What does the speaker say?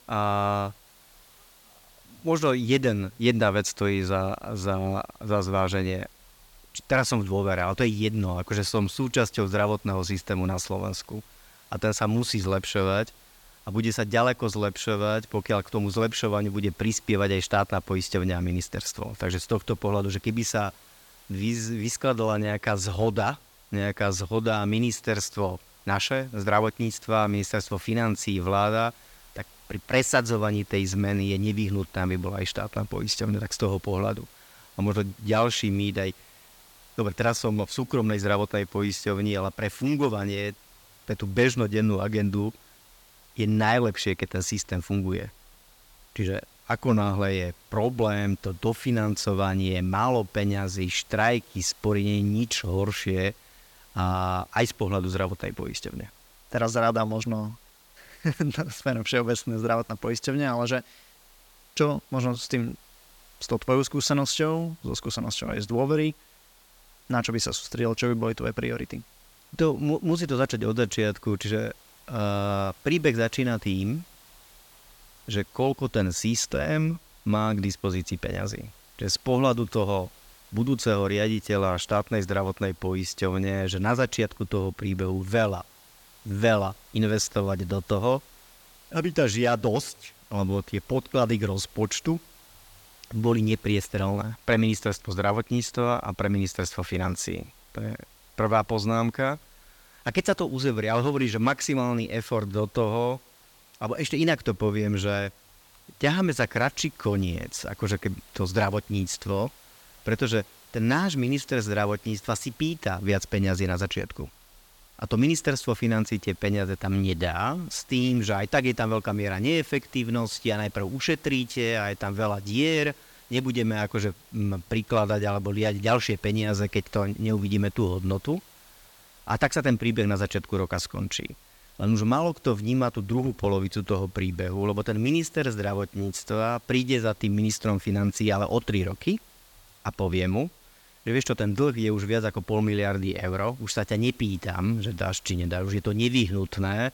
a možno jeden, jedna vec stojí za, za, za zváženie. Teraz som v dôvere, ale to je jedno, akože som súčasťou zdravotného systému na Slovensku a ten sa musí zlepšovať a bude sa ďaleko zlepšovať, pokiaľ k tomu zlepšovaniu bude prispievať aj štátna poisťovňa a ministerstvo. Takže z tohto pohľadu, že keby sa vyskladala nejaká zhoda, nejaká zhoda ministerstvo naše, zdravotníctva, ministerstvo financií, vláda, tak pri presadzovaní tej zmeny je nevyhnutná, aby bola aj štátna poisťovňa, tak z toho pohľadu. A možno ďalší mýdaj. aj... Dobre, teraz som v súkromnej zdravotnej poisťovni, ale pre fungovanie pre tú bežnodennú agendu je najlepšie, keď ten systém funguje. Čiže ako náhle je problém, to dofinancovanie, málo peňazí, štrajky, sporenie, nič horšie a aj z pohľadu zdravotnej poisťovne. Teraz rada možno smerom všeobecné zdravotná poisťovne, ale že čo možno s tým, s tou tvojou skúsenosťou, so skúsenosťou aj z dôvery, na čo by sa sústriel, čo by boli tvoje priority? To, mu, musí to začať od začiatku, čiže uh, príbeh začína tým, že koľko ten systém má k dispozícii peňazí. Že z pohľadu toho budúceho riaditeľa štátnej zdravotnej poisťovne, že na začiatku toho príbehu veľa, veľa investovať do toho, aby tá žiadosť alebo tie podklady k rozpočtu boli nepriestrelné. Pre ministerstvo zdravotníctva a pre ministerstvo financií. To je prvá poznámka. A keď sa to uzavrie, ale hovorí, že maximálny effort do toho alebo ešte inak to poviem, že ťaháme za kratší koniec, akože to zdravotníctvo, pretože ten náš minister zdravotníctva si pýta viac peniazy na začiatku. A to ministerstvo financí tie peniaze tam nedá s tým, že aj tak je tam veľká miera neefektívnosti a najprv ušetríte a je tam veľa dier. Nebudeme akože prikladať alebo liať ďalšie peniaze, keď to neuvidíme tú hodnotu. A tak sa ten príbeh na začiatku roka skončí. Len už malo kto vníma tú druhú polovicu toho príbehu, lebo ten minister zdravotníctva príde za tým ministrom financií ale o tri roky a povie mu, že vieš čo, ten dlh je už viac ako pol miliardy eur, už sa ťa nepýtam, že dáš či nedáš, už je to nevyhnutné,